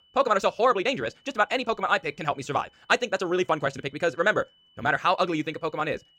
Pokemon are so horribly dangerous, just about any Pokemon I pick can help me survive. I think that's a really fun question to pick because remember, no matter how ugly you think a Pokemon is,